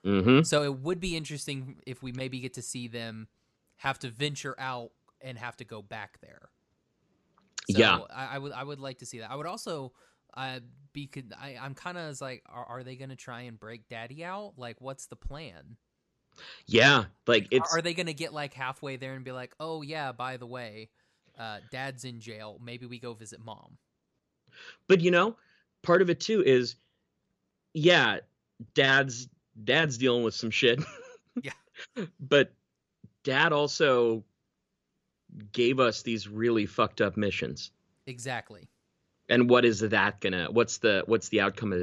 Mm-hmm. So it would be interesting if we maybe get to see them. Have to venture out and have to go back there. So yeah, I, I would. I would like to see that. I would also. uh, be. I. I'm kind of like. Are, are they going to try and break Daddy out? Like, what's the plan? Yeah, like, like it's. Are they going to get like halfway there and be like, oh yeah, by the way, uh, Dad's in jail. Maybe we go visit Mom. But you know, part of it too is, yeah, Dad's Dad's dealing with some shit. Yeah, but. Dad also gave us these really fucked up missions. Exactly. And what is that going to what's the what's the outcome